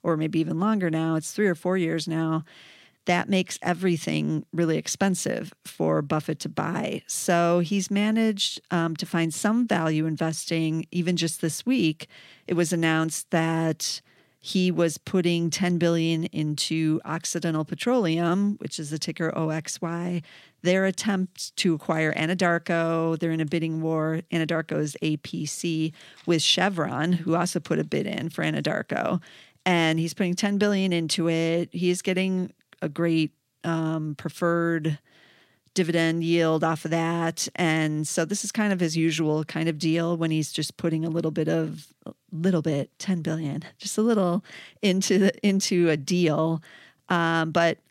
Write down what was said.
or maybe even longer now, it's three or four years now. That makes everything really expensive for Buffett to buy. So he's managed um, to find some value investing. Even just this week, it was announced that he was putting $10 billion into Occidental Petroleum, which is the ticker OXY. Their attempt to acquire Anadarko, they're in a bidding war. Anadarko's APC with Chevron, who also put a bid in for Anadarko. And he's putting $10 billion into it. He's getting. A great um, preferred dividend yield off of that, and so this is kind of his usual kind of deal when he's just putting a little bit of a little bit, ten billion, just a little into the, into a deal. Um, but